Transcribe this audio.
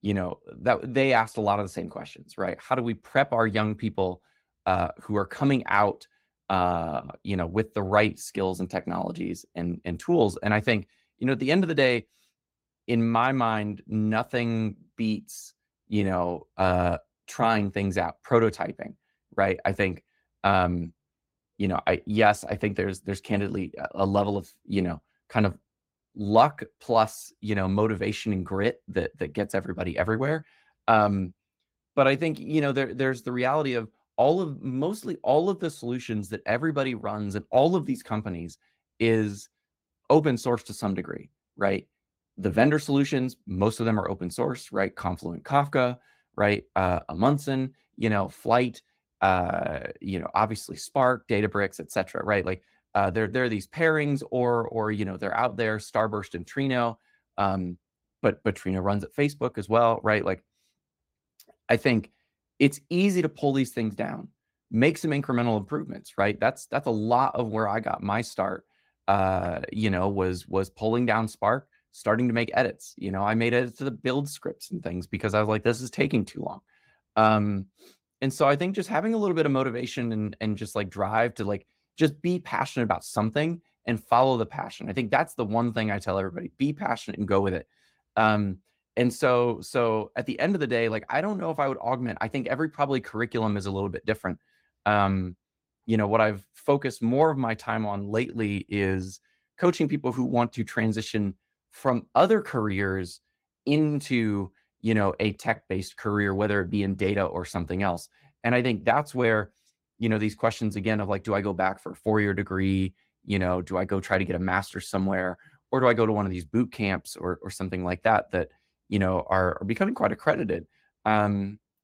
you know that they asked a lot of the same questions right how do we prep our young people uh who are coming out uh you know with the right skills and technologies and and tools and i think you know at the end of the day in my mind nothing beats you know uh trying things out prototyping right i think um you know i yes i think there's there's candidly a level of you know kind of luck plus you know motivation and grit that that gets everybody everywhere um but i think you know there, there's the reality of all of mostly all of the solutions that everybody runs and all of these companies is open source to some degree right the Vendor solutions, most of them are open source, right? Confluent Kafka, right? Uh Amundsen, you know, Flight, uh, you know, obviously Spark, Databricks, et cetera, right? Like uh there, there are these pairings or or you know, they're out there, Starburst and Trino. Um, but but Trino runs at Facebook as well, right? Like I think it's easy to pull these things down, make some incremental improvements, right? That's that's a lot of where I got my start, uh, you know, was was pulling down Spark. Starting to make edits, you know, I made edits to the build scripts and things because I was like, "This is taking too long." Um, and so, I think just having a little bit of motivation and and just like drive to like just be passionate about something and follow the passion. I think that's the one thing I tell everybody: be passionate and go with it. Um, and so, so at the end of the day, like, I don't know if I would augment. I think every probably curriculum is a little bit different. Um, you know, what I've focused more of my time on lately is coaching people who want to transition. From other careers into you know a tech-based career, whether it be in data or something else, and I think that's where you know these questions again of like, do I go back for a four-year degree? You know, do I go try to get a master somewhere, or do I go to one of these boot camps or or something like that that you know are, are becoming quite accredited? Um,